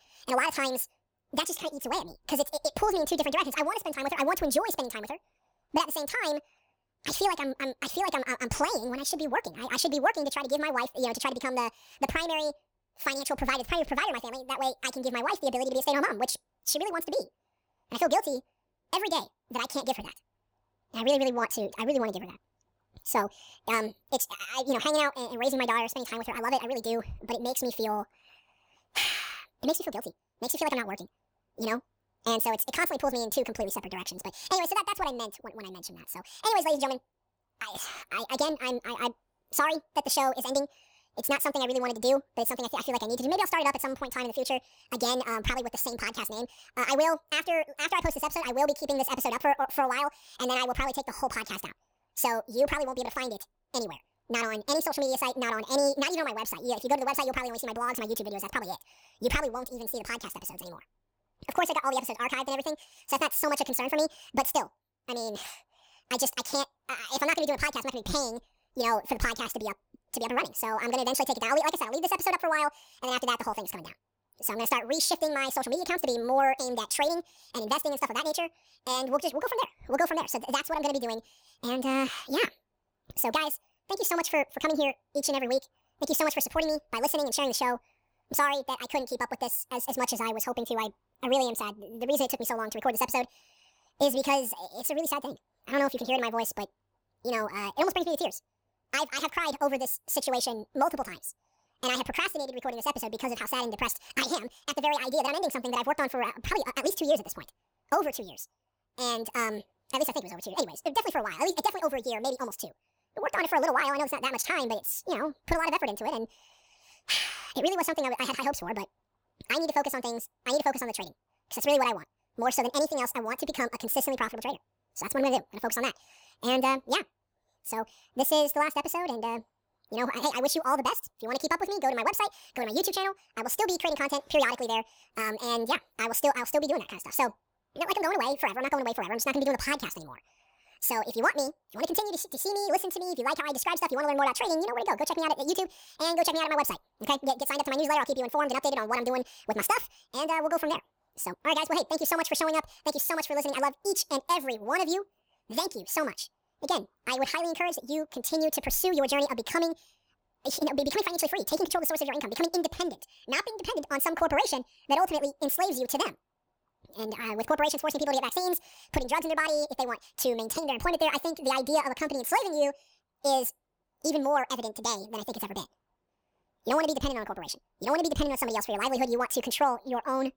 And a lot of times that just kind of eats away at me cuz it it pulls me in two different directions. I want to spend time with her. I want to enjoy spending time with her. But at the same time I feel like I'm, I'm, I feel like I'm, I'm playing when I should be working. I, I should be working to try to give my wife, you know, to try to become the, the primary financial provider, the primary provider in my family. That way I can give my wife the ability to be a stay-at-home mom, which she really wants to be. And I feel guilty every day that I can't give her that. And I really, really want to, I really want to give her that. So, um, it's I you know, hanging out and raising my daughter, spending time with her. I love it. I really do, but it makes me feel it makes me feel guilty. It makes me feel like I'm not working, you know. And so it's it constantly pulls me in two completely separate directions. but anyway, so that that's what I meant when, when I mentioned that. So anyways ladies and gentlemen, I I again, I'm I, I'm sorry that the show is ending. It's not something I really wanted to do, but it's something I, th- I feel like I need to do. Maybe I'll start it up at some point in time in the future, again, um, probably with the same podcast name. Uh, I will after after I post this episode. I will be keeping this episode up for or, for a while, and then I will probably take the whole podcast out, so you probably won't be able to find it anywhere. Not on any social media site, not on any, not even on my website. If you go to the website, you'll probably only see my blogs and my YouTube videos. That's probably it. You probably won't even see the podcast episodes anymore. Of course, I got all the episodes archived and everything. So that's not so much a concern for me, but still, I mean, I just, I can't, uh, if I'm not going to be doing a podcast, I'm not going to be paying, you know, for the podcast to be up to be up and running. So, I'm going to eventually take it down. I'll leave, like I said, I'll leave this episode up for a while and then after that the whole thing is coming down. So, I'm going to start reshifting my social media accounts to be more aimed at trading and investing and stuff of that nature and we'll just we'll go from there. We'll go from there. So, th- that's what I'm going to be doing. And uh yeah. So, guys, thank you so much for for coming here each and every week. Thank you so much for supporting me by listening and sharing the show. I'm sorry that I couldn't keep up with this as as much as I was hoping to. I I really am sad. The reason it took me so long to record this episode is because it's a really sad thing. I don't know if you can hear it in my voice, but you know, uh, it almost brings me to tears. I've I have cried over this situation multiple times. And I have procrastinated recording this episode because of how sad and depressed I am at the very idea that I'm ending something that I've worked on for probably at least two years at this point. Over two years. And, um, at least I think it was over two years. Anyways, definitely for a while. At least, definitely over a year, maybe almost two. I worked on it for a little while. I know it's not that much time, but it's, you know, put a lot of effort into it. And it really was something I, w- I had high hopes for, but. I need to focus on things. I need to focus on the trading because that's really what I want. More so than anything else, I want to become a consistently profitable trader. So that's what I'm going to do. I'm going to focus on that. And uh, yeah. So this is the last episode. And, uh, you know, I, hey, I wish you all the best. If you want to keep up with me, go to my website, go to my YouTube channel. I will still be creating content periodically there. Um, and yeah i will still i will still be doing that kind of stuff so not like i'm going away forever i'm not going away forever i'm just not going to be doing the podcast anymore so if you want me if you want to continue to, sh- to see me listen to me if you like how i describe stuff you want to learn more about trading you know where to go go check me out at, at youtube and go check me out at my website okay get get signed up to my newsletter i'll keep you informed and updated on what i'm doing with my stuff and uh, we'll go from there so, all right, guys. Well, hey, thank you so much for showing up. Thank you so much for listening. I love each and every one of you. Thank you so much. Again, I would highly encourage that you continue to pursue your journey of becoming, you know, be becoming financially free, taking control of the source of your income, becoming independent, not being dependent on some corporation that ultimately enslaves you to them. And uh, with corporations forcing people to get vaccines, Putting drugs in their body, if they want to maintain their employment there. I think the idea of a company enslaving you is even more evident today than I think it's ever been. You don't want to be dependent on a corporation. You don't want to be dependent on somebody else for your livelihood. You want to control your own